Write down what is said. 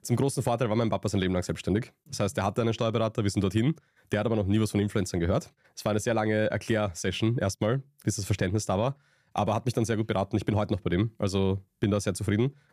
Zum großen Vorteil war mein Papa sein Leben lang selbstständig. Das heißt, er hatte einen Steuerberater, wir sind dorthin. Der hat aber noch nie was von Influencern gehört. Es war eine sehr lange Erklär-Session erstmal, bis das Verständnis da war. Aber er hat mich dann sehr gut beraten. Ich bin heute noch bei dem, also bin da sehr zufrieden.